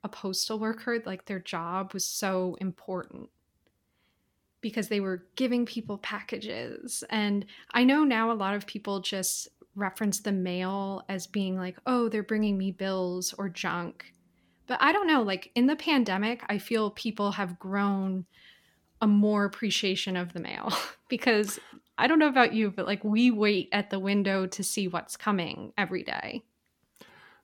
a postal worker, like their job was so important. Because they were giving people packages. And I know now a lot of people just reference the mail as being like, oh, they're bringing me bills or junk. But I don't know. Like in the pandemic, I feel people have grown a more appreciation of the mail because I don't know about you, but like we wait at the window to see what's coming every day.